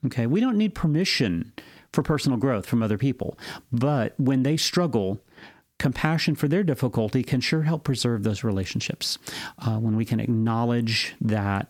Okay, we don't need permission for personal growth from other people, but when they struggle, compassion for their difficulty can sure help preserve those relationships. Uh, when we can acknowledge that